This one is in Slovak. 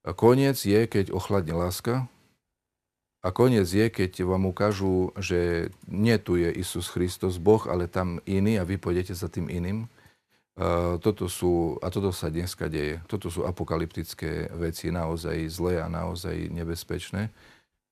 A koniec je, keď ochladne láska a koniec je, keď vám ukážu, že nie tu je Isus Hristos, Boh, ale tam iný a vy pôjdete za tým iným toto sú, a toto sa dneska deje, toto sú apokalyptické veci, naozaj zlé a naozaj nebezpečné,